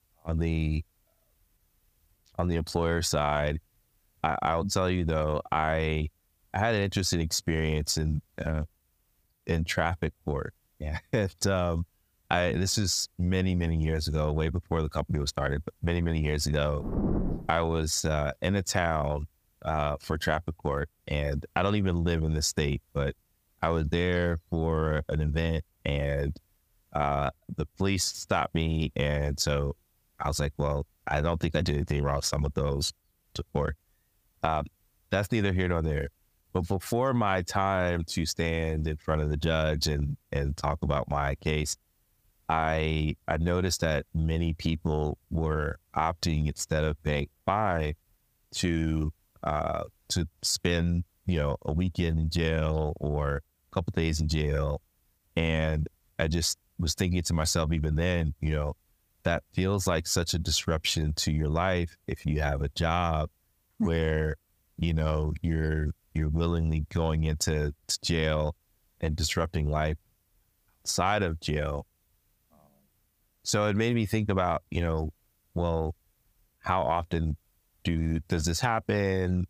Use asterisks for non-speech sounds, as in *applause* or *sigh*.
on the on the employer side I, I will tell you though I, I had an interesting experience in uh, in traffic port yeah *laughs* and, um, I, this is many many years ago way before the company was started but many many years ago. I was uh, in a town uh, for traffic court and I don't even live in the state but I was there for an event and uh, the police stopped me and so I was like well I don't think I did anything wrong with some of those before uh, that's neither here nor there but before my time to stand in front of the judge and and talk about my case I I noticed that many people were opting instead of Bank by to uh to spend, you know, a weekend in jail or a couple days in jail and I just was thinking to myself even then, you know, that feels like such a disruption to your life if you have a job *laughs* where, you know, you're you're willingly going into to jail and disrupting life outside of jail. So it made me think about, you know, well how often do does this happen?